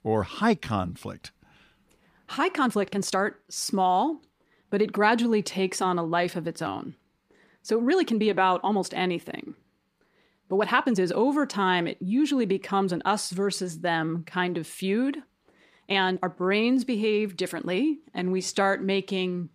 or high conflict? High conflict can start small, but it gradually takes on a life of its own. So, it really can be about almost anything. But what happens is over time, it usually becomes an us versus them kind of feud. And our brains behave differently, and we start making